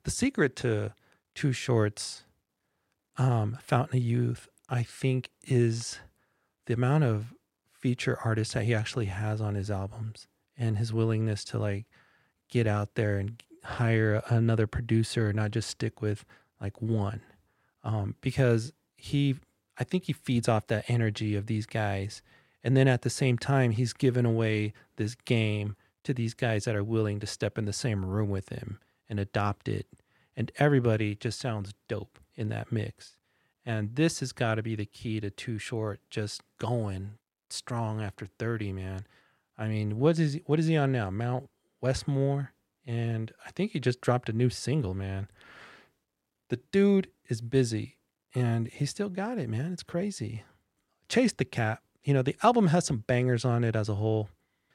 the secret to Two Shorts. Um, Fountain of Youth, I think, is the amount of feature artists that he actually has on his albums, and his willingness to like get out there and hire another producer, and not just stick with like one. Um, because he, I think, he feeds off that energy of these guys, and then at the same time, he's given away this game to these guys that are willing to step in the same room with him and adopt it, and everybody just sounds dope. In that mix, and this has got to be the key to Too Short just going strong after thirty, man. I mean, what is he, what is he on now? Mount Westmore, and I think he just dropped a new single, man. The dude is busy, and he still got it, man. It's crazy. Chase the Cap. You know, the album has some bangers on it as a whole.